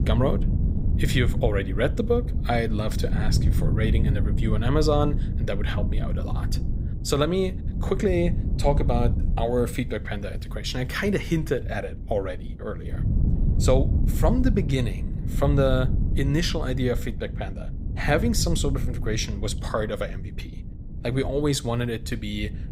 Gumroad. If you've already read the book, I'd love to ask you for a rating and a review on Amazon, and that would help me out a lot. So, let me quickly talk about our Feedback Panda integration. I kind of hinted at it already earlier. So, from the beginning, from the initial idea of Feedback Panda, having some sort of integration was part of our MVP. Like, we always wanted it to be